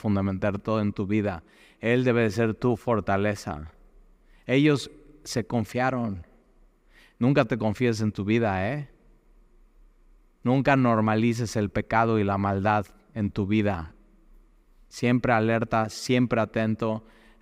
todo en tu vida. Él debe de ser tu fortaleza. Ellos se confiaron. Nunca te confíes en tu vida, eh. Nunca normalices el pecado y la maldad en tu vida. Siempre alerta, siempre atento.